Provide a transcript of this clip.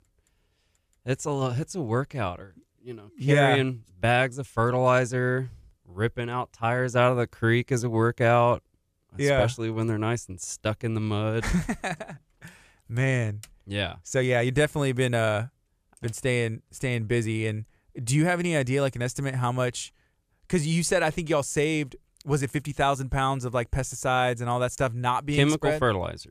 it's a it's a workout. Or you know, carrying yeah. bags of fertilizer, ripping out tires out of the creek as a workout especially yeah. when they're nice and stuck in the mud. Man. Yeah. So yeah, you've definitely been uh been staying staying busy and do you have any idea like an estimate how much cuz you said I think y'all saved was it 50,000 pounds of like pesticides and all that stuff not being Chemical fertilizer.